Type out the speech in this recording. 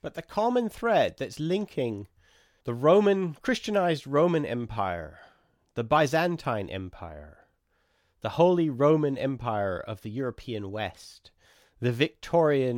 But the common thread that's linking the Roman, Christianized Roman Empire, the Byzantine Empire, the Holy Roman Empire of the European West, the Victorian